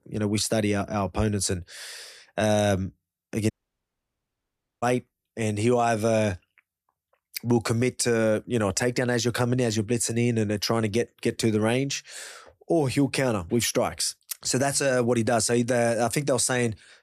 you know we study our, our opponents, and um, again, wait, and he'll either uh, will commit to you know take down as you're coming in, as you're blitzing in, and they're trying to get get to the range, or he'll counter with strikes. So that's uh, what he does. So either, I think they were saying,